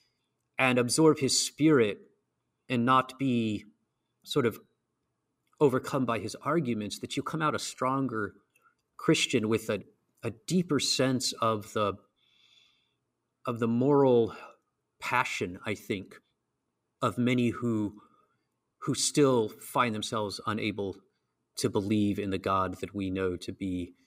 and absorb his spirit, and not be sort of overcome by his arguments. That you come out a stronger Christian with a, a deeper sense of the of the moral passion. I think of many who who still find themselves unable to believe in the God that we know to be,